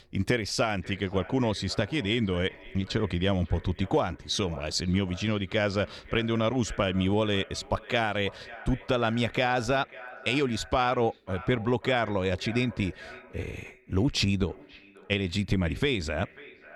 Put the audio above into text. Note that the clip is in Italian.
interessanti che qualcuno si sta chiedendo e ce lo chiediamo un po tutti quanti insomma se il mio vicino di casa prende una ruspa e mi vuole spaccare tutta la mia casa e io gli sparo per bloccarlo e accidenti eh, lo uccido è legittima difesa